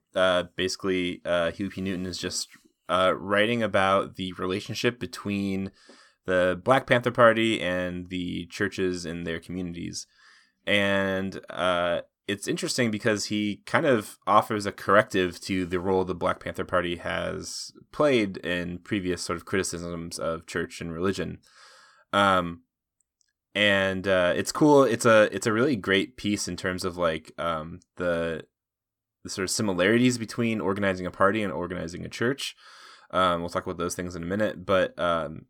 uh, basically, uh, Huey P. Newton is just uh, writing about the relationship between the Black Panther Party and the churches in their communities. And uh, it's interesting because he kind of offers a corrective to the role the Black Panther Party has played in previous sort of criticisms of church and religion um and uh it's cool it's a it's a really great piece in terms of like um the the sort of similarities between organizing a party and organizing a church um we'll talk about those things in a minute but um